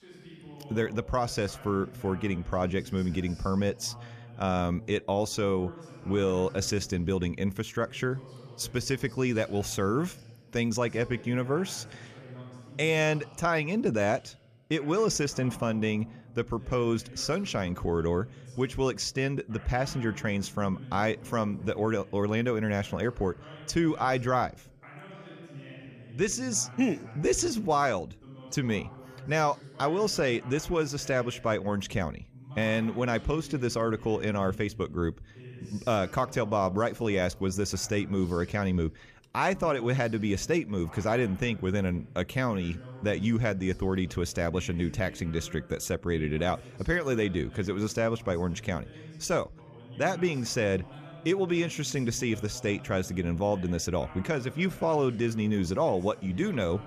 their the process for for getting projects moving getting permits. Um it also will assist in building infrastructure specifically that will serve Things like Epic Universe, and tying into that, it will assist in funding the proposed Sunshine Corridor, which will extend the passenger trains from i from the Orlando International Airport to iDrive. This is this is wild to me. Now, I will say this was established by Orange County, and when I posted this article in our Facebook group, uh, Cocktail Bob rightfully asked, "Was this a state move or a county move?" I thought it would, had to be a state move because I didn't think within a, a county that you had the authority to establish a new taxing district that separated it out. Apparently, they do because it was established by Orange County. So that being said, it will be interesting to see if the state tries to get involved in this at all. Because if you follow Disney News at all, what you do know